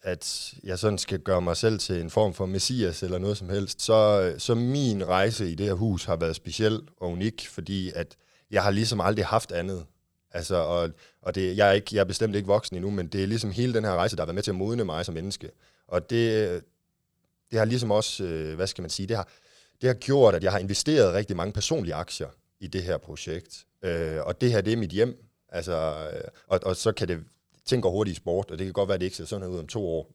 at jeg sådan skal gøre mig selv til en form for messias eller noget som helst, så så min rejse i det her hus har været speciel og unik, fordi at jeg har ligesom aldrig haft andet. Altså, og, og det, jeg er ikke, jeg er bestemt ikke voksen endnu, men det er ligesom hele den her rejse der har været med til at modne mig som menneske. Og det, det har ligesom også, øh, hvad skal man sige, det har det har gjort, at jeg har investeret rigtig mange personlige aktier i det her projekt. Uh, og det her det er mit hjem. Altså, uh, og, og så kan det tænke hurtigt i sport, og det kan godt være, at det ikke ser sådan her ud om to år.